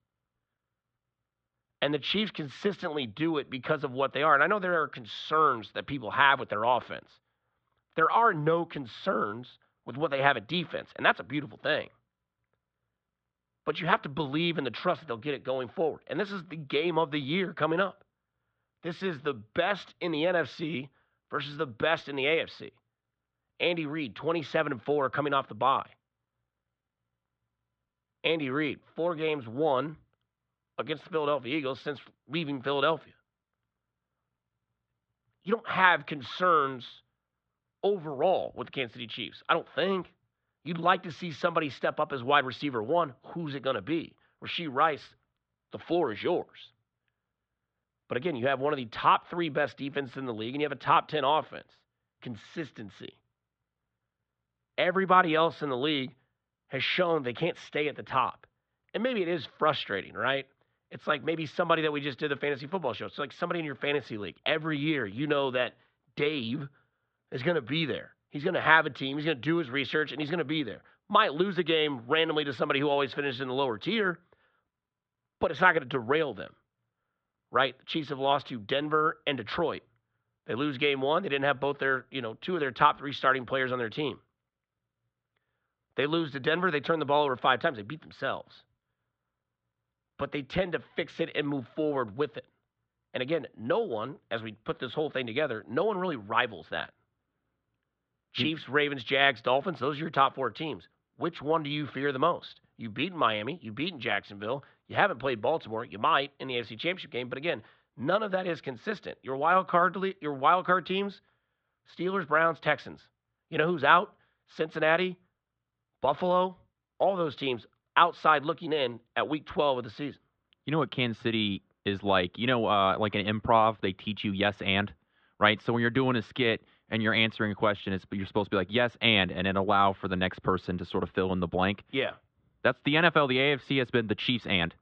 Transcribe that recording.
And the Chiefs consistently do it because of what they are. And I know there are concerns that people have with their offense. There are no concerns with what they have at defense, and that's a beautiful thing. But you have to believe in the trust that they'll get it going forward. And this is the game of the year coming up. This is the best in the NFC versus the best in the AFC. Andy Reid, 27-4, and coming off the bye. Andy Reid, four games won against the Philadelphia Eagles since leaving Philadelphia. You don't have concerns overall with the Kansas City Chiefs, I don't think. You'd like to see somebody step up as wide receiver one. Who's it going to be? Rasheed Rice, the floor is yours. But again, you have one of the top three best defenses in the league, and you have a top 10 offense. Consistency. Everybody else in the league has shown they can't stay at the top. And maybe it is frustrating, right? It's like maybe somebody that we just did the fantasy football show. It's like somebody in your fantasy league. Every year, you know that Dave is going to be there. He's going to have a team, he's going to do his research, and he's going to be there. Might lose a game randomly to somebody who always finished in the lower tier, but it's not going to derail them. Right? The Chiefs have lost to Denver and Detroit. They lose game one. They didn't have both their, you know, two of their top three starting players on their team. They lose to Denver. They turn the ball over five times. They beat themselves. But they tend to fix it and move forward with it. And again, no one, as we put this whole thing together, no one really rivals that. Chiefs, Ravens, Jags, Dolphins, those are your top four teams. Which one do you fear the most? You beat Miami. You beat Jacksonville. You haven't played Baltimore. You might in the AFC Championship game, but again, none of that is consistent. Your wild card, your wild card teams: Steelers, Browns, Texans. You know who's out: Cincinnati, Buffalo. All those teams outside looking in at Week 12 of the season. You know what Kansas City is like. You know, uh, like an improv, they teach you yes and, right. So when you're doing a skit. And you're answering a question, you're supposed to be like, yes, and, and it'll allow for the next person to sort of fill in the blank. Yeah. That's the NFL. The AFC has been the Chiefs and,